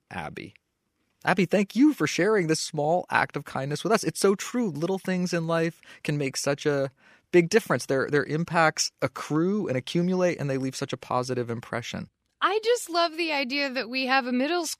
Abby. Abby, thank you for sharing this small act of kindness with us. It's so true. Little things in life can make such a big difference. Their their impacts accrue and accumulate and they leave such a positive impression. I just love the idea that we have a middle